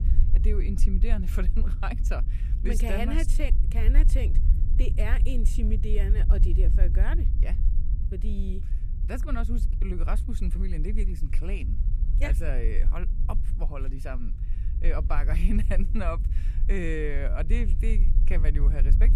at det er jo intimiderende for den rektor. Men kan, stemmer... han have tænkt, kan han have tænkt, at det er intimiderende, og det er derfor, jeg gør det? Ja. Fordi... Der skal man også huske, at Løkke Rasmussen familien, det er virkelig sådan en klan. Ja. Altså, hold op, hvor holder de sammen og bakker hinanden op. Og det, det kan man jo have respekt